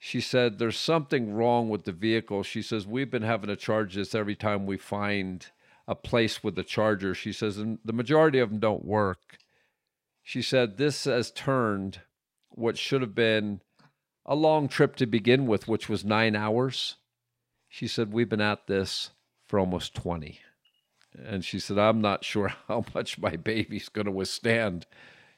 She said, There's something wrong with the vehicle. She says, We've been having to charge this every time we find a place with a charger. She says, And the majority of them don't work. She said, This has turned what should have been a long trip to begin with, which was nine hours. She said, We've been at this. For almost 20. And she said, I'm not sure how much my baby's gonna withstand.